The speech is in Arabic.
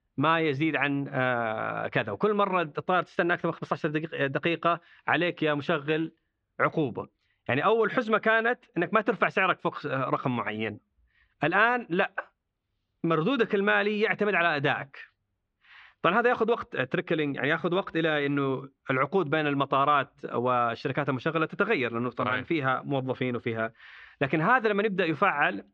ما يزيد عن كذا وكل مره الطائره تستنى اكثر من 15 دقيقه عليك يا مشغل عقوبه يعني اول حزمه كانت انك ما ترفع سعرك فوق رقم معين الان لا مردودك المالي يعتمد على ادائك طبعا هذا ياخذ وقت تريكلينج يعني ياخذ وقت الى انه العقود بين المطارات والشركات المشغله تتغير لانه طبعا فيها موظفين وفيها لكن هذا لما يبدا يفعل